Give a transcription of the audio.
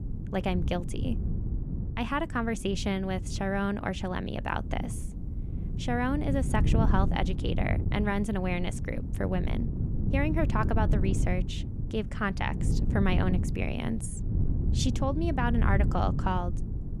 Like I'm guilty. I had a conversation with Sharon Orchalemi about this. Sharon is a sexual health educator and runs an awareness group for women. Hearing her talk about the research gave context for my own experience. She told me about an article called